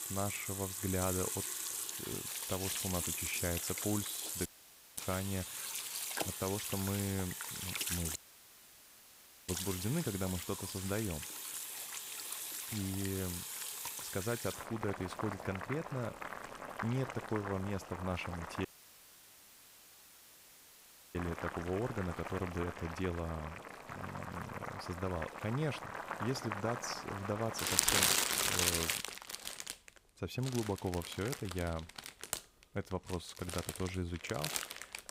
нашего взгляда, от того, что у нас учащается, пульс, дыхание от того, что мы, ну, как мы возбуждены, когда мы что-то создаем. И сказать, откуда это исходит конкретно, нет такого места в нашем теле, такого органа, который бы это дело создавал. Конечно, если вдаваться совсем, совсем глубоко во все это, я этот вопрос когда-то тоже изучал,